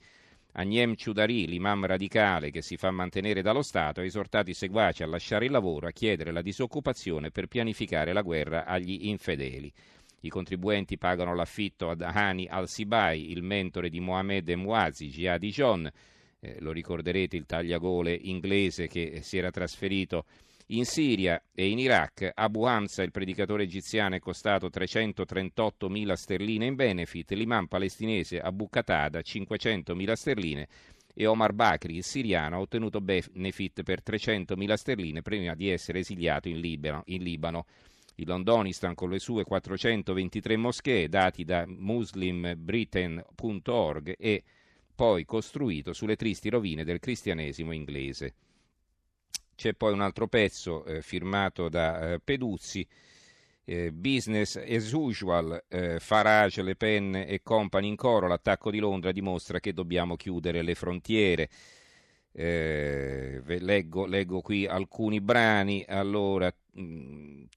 Agnem Chudari, l'imam radicale che si fa mantenere dallo Stato, ha esortato i seguaci a lasciare il lavoro e a chiedere la disoccupazione per pianificare la guerra agli infedeli. I contribuenti pagano l'affitto ad Hani al-Sibai, il mentore di Mohamed Mwazi, Jihadi John. Eh, lo ricorderete il tagliagole inglese che si era trasferito in Siria e in Iraq. Abu Hamza, il predicatore egiziano, è costato 338 mila sterline in benefit. L'imam palestinese Abu Katada 500 mila sterline. E Omar Bakri, il siriano, ha ottenuto benefit per 300 mila sterline prima di essere esiliato in Libano. Il Londonistan, con le sue 423 moschee, dati da muslimbritain.org e. Poi costruito sulle tristi rovine del cristianesimo inglese. C'è poi un altro pezzo eh, firmato da eh, Peduzzi: eh, Business as usual, eh, farage, le penne e company in coro. L'attacco di Londra dimostra che dobbiamo chiudere le frontiere. Eh, leggo, leggo qui alcuni brani. Allora mh,